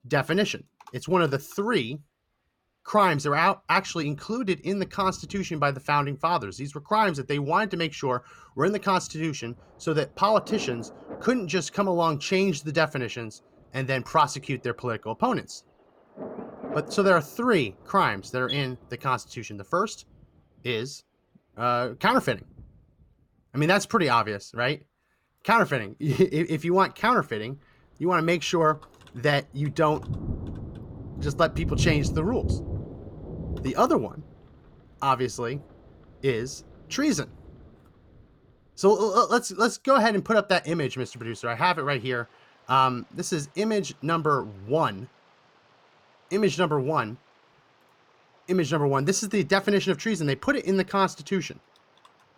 definition. It's one of the three crimes that are actually included in the Constitution by the founding fathers. These were crimes that they wanted to make sure were in the Constitution so that politicians couldn't just come along, change the definitions, and then prosecute their political opponents. But so there are three crimes that are in the Constitution. The first is uh, counterfeiting. I mean that's pretty obvious, right? Counterfeiting. If you want counterfeiting, you want to make sure that you don't just let people change the rules. The other one, obviously, is treason. So let's let's go ahead and put up that image, Mister Producer. I have it right here. Um, this is image number one. Image number one. Image number one. This is the definition of treason. They put it in the Constitution.